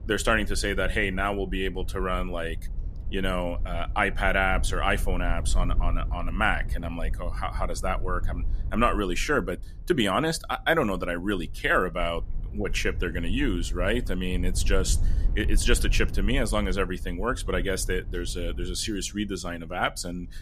they're starting to say that, hey, now we'll be able to run like you know uh, iPad apps or iPhone apps on on on a Mac. And I'm like, oh, how how does that work? I'm I'm not really sure. But to be honest, I I don't know that I really care about what chip they're going to use, right? I mean, it's just. It's just a chip to me, as long as everything works. But I guess that there's a there's a serious redesign of apps and